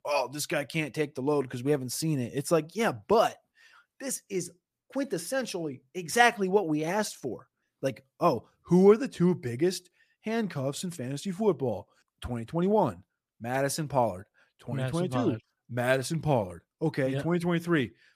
oh, this guy can't take the load because we haven't seen it. It's like, yeah, but this is quintessentially exactly what we asked for. Like, oh, who are the two biggest handcuffs in fantasy football? 2021, Madison Pollard. 2022, Madison Pollard. Madison Pollard. Okay. Yep. 2023,